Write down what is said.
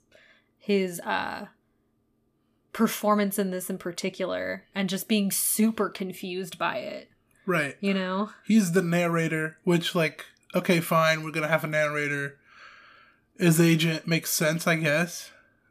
his uh, performance in this in particular and just being super confused by it. Right. You know, he's the narrator. Which like, okay, fine. We're gonna have a narrator. His agent makes sense, I guess.